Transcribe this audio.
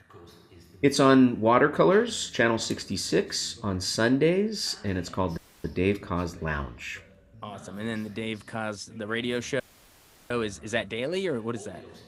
It's on Watercolors, Channel 66, on Sundays, and it's called the Dave Cause Lounge. Awesome. And then the Dave Cause, the radio show, is, is that daily or what is that?